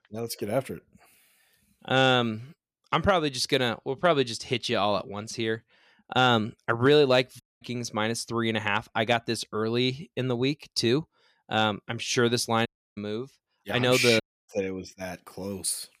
Yeah, let's get after it. Um, I'm probably just gonna. We'll probably just hit you all at once here. Um, I really like Vikings minus three and a half. I got this early in the week too. Um, I'm sure this line gonna move. Yeah, I know I'm the shocked that it was that close.